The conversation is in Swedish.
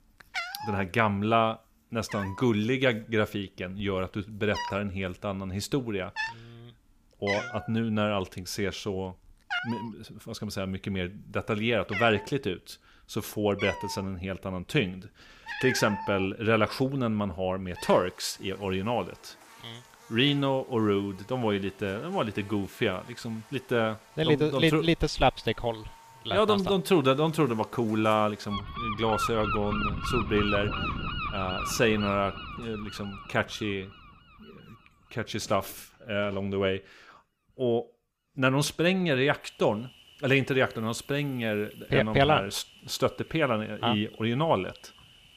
den här gamla, nästan gulliga grafiken gör att du berättar en helt annan historia. Mm. Och mm. att nu när allting ser så, vad ska man säga, mycket mer detaljerat och verkligt ut så får berättelsen en helt annan tyngd. Till exempel relationen man har med turks i originalet. Mm. Reno och Rude, de var ju lite, de var lite goofiga. Liksom lite... De, lite, de tro- lite slapstick-håll. Ja, de, de trodde, de trodde det var coola liksom glasögon, solbriller. Uh, Säger några uh, liksom catchy, uh, catchy stuff uh, along the way. Och när de spränger reaktorn, eller inte reaktorn, de spränger en av de här stöttepelarna ah. i originalet.